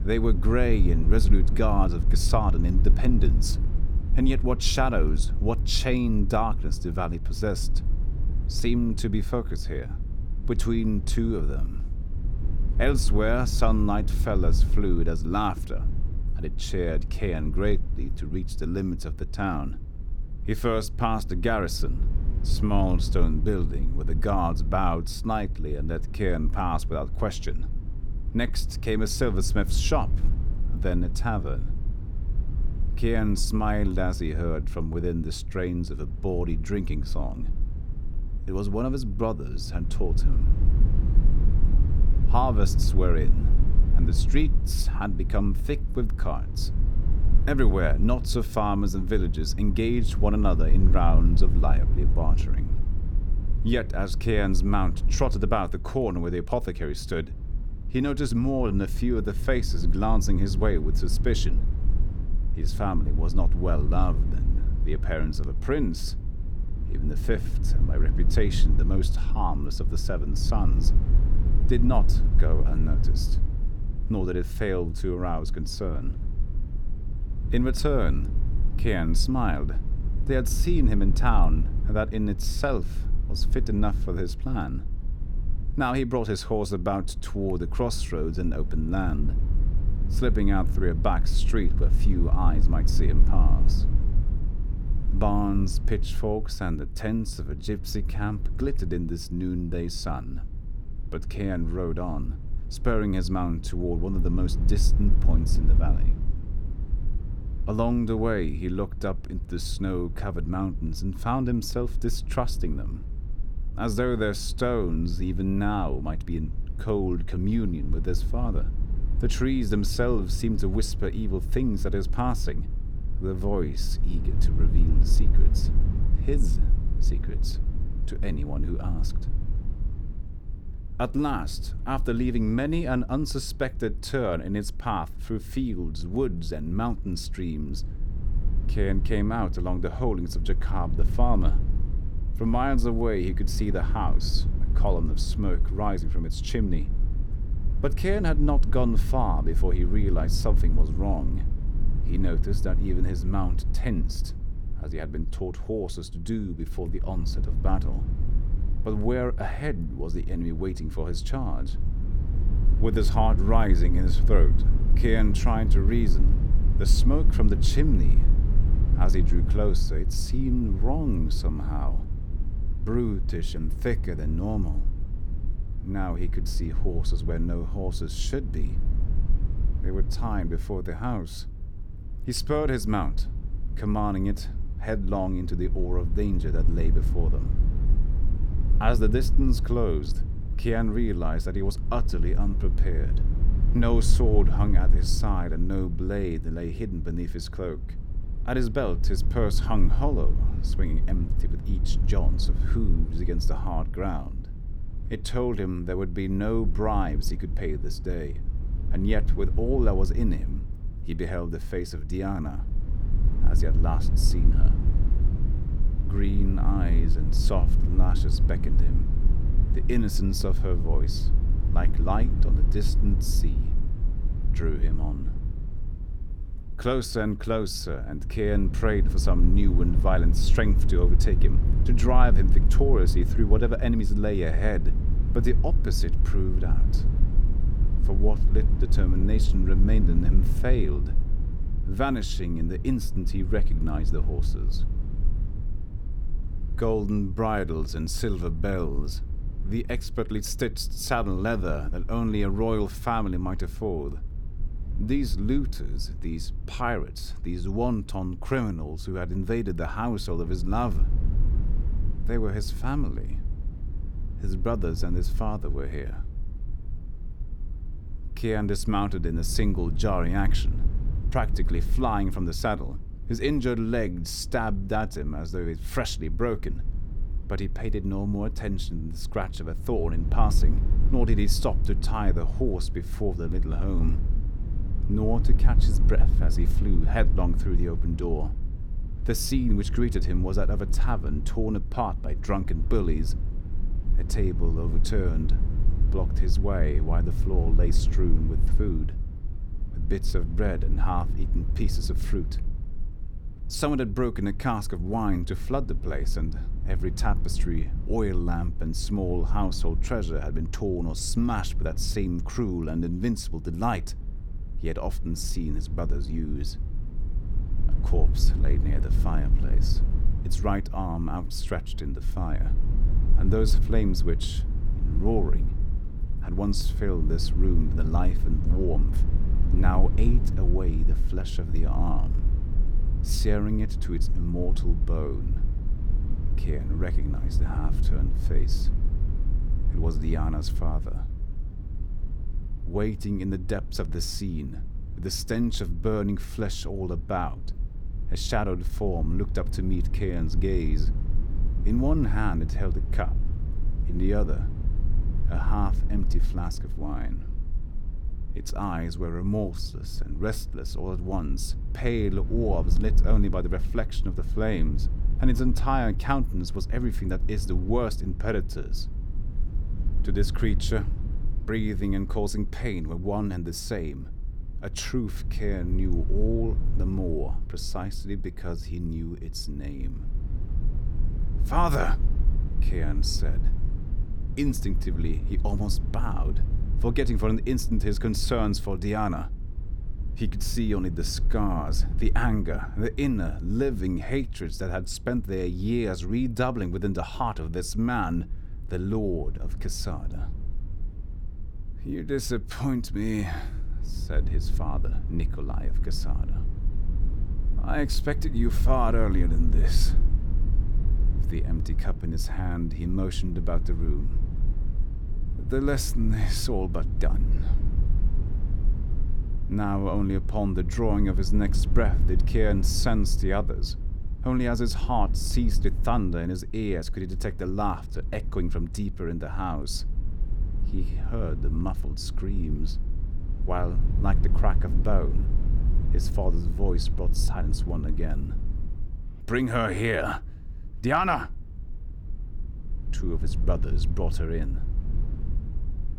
They were grey and resolute guards of and independence. And yet, what shadows, what chain darkness the valley possessed, seemed to be focused here, between two of them. Elsewhere, sunlight fell as fluid as laughter, and it cheered Cayenne greatly to reach the limits of the town. He first passed the garrison. Small stone building, where the guards bowed slightly and let Cairn pass without question. Next came a silversmith's shop, then a tavern. Cairn smiled as he heard from within the strains of a bawdy drinking song. It was one of his brothers had taught him. Harvests were in, and the streets had become thick with carts. Everywhere knots of farmers and villagers engaged one another in rounds of lively bartering. Yet, as Cairns' mount trotted about the corner where the apothecary stood, he noticed more than a few of the faces glancing his way with suspicion. His family was not well loved, and the appearance of a prince, even the fifth and by reputation the most harmless of the seven sons, did not go unnoticed, nor did it fail to arouse concern. In return, Cairn smiled. They had seen him in town, and that in itself was fit enough for his plan. Now he brought his horse about toward the crossroads and open land, slipping out through a back street where few eyes might see him pass. Barns, pitchforks, and the tents of a gypsy camp glittered in this noonday sun, but Cairn rode on, spurring his mount toward one of the most distant points in the valley. Along the way he looked up into the snow covered mountains and found himself distrusting them, as though their stones even now might be in cold communion with his father. The trees themselves seemed to whisper evil things at his passing, the voice eager to reveal the secrets, his secrets, to anyone who asked. At last, after leaving many an unsuspected turn in its path through fields, woods and mountain streams, Cairn came out along the holdings of Jakab the farmer. From miles away he could see the house, a column of smoke rising from its chimney. But Cairn had not gone far before he realized something was wrong. He noticed that even his mount tensed, as he had been taught horses to do before the onset of battle. But where ahead was the enemy waiting for his charge? With his heart rising in his throat, Cairn tried to reason. The smoke from the chimney, as he drew closer, it seemed wrong somehow, brutish and thicker than normal. Now he could see horses where no horses should be. They were tied before the house. He spurred his mount, commanding it headlong into the awe of danger that lay before them. As the distance closed, Kian realized that he was utterly unprepared. No sword hung at his side and no blade lay hidden beneath his cloak. At his belt, his purse hung hollow, swinging empty with each jaunt of hooves against the hard ground. It told him there would be no bribes he could pay this day. And yet with all that was in him, he beheld the face of Diana as he had last seen her. Green eyes and soft lashes beckoned him. The innocence of her voice, like light on a distant sea, drew him on. Closer and closer, and Cairn prayed for some new and violent strength to overtake him, to drive him victoriously through whatever enemies lay ahead. But the opposite proved out. For what little determination remained in him failed, vanishing in the instant he recognized the horses. Golden bridles and silver bells, the expertly stitched saddle leather that only a royal family might afford. These looters, these pirates, these wanton criminals who had invaded the household of his love, they were his family. His brothers and his father were here. Kieran dismounted in a single jarring action, practically flying from the saddle. His injured leg stabbed at him as though it freshly broken but he paid it no more attention than the scratch of a thorn in passing nor did he stop to tie the horse before the little home nor to catch his breath as he flew headlong through the open door the scene which greeted him was that of a tavern torn apart by drunken bullies a table overturned blocked his way while the floor lay strewn with food with bits of bread and half-eaten pieces of fruit Someone had broken a cask of wine to flood the place, and every tapestry, oil lamp, and small household treasure had been torn or smashed with that same cruel and invincible delight he had often seen his brothers use. A corpse lay near the fireplace, its right arm outstretched in the fire, and those flames which, in roaring, had once filled this room with the life and warmth, now ate away the flesh of the arm. Searing it to its immortal bone, Cairn recognized the half turned face. It was Diana's father. Waiting in the depths of the scene, with the stench of burning flesh all about, a shadowed form looked up to meet Cairn's gaze. In one hand it held a cup, in the other, a half empty flask of wine. Its eyes were remorseless and restless all at once, pale orbs lit only by the reflection of the flames, and its entire countenance was everything that is the worst in predators. To this creature, breathing and causing pain were one and the same. A truth Cairn knew all the more, precisely because he knew its name. Father, Cairn said. Instinctively he almost bowed, Forgetting for an instant his concerns for Diana. He could see only the scars, the anger, the inner living hatreds that had spent their years redoubling within the heart of this man, the Lord of Cassada. You disappoint me, said his father, Nikolai of Casada. I expected you far earlier than this. With the empty cup in his hand, he motioned about the room. The lesson is all but done. Now, only upon the drawing of his next breath did Cairn sense the others. Only as his heart ceased to thunder in his ears could he detect the laughter echoing from deeper in the house. He heard the muffled screams, while, like the crack of bone, his father's voice brought silence once again. Bring her here, Diana. Two of his brothers brought her in.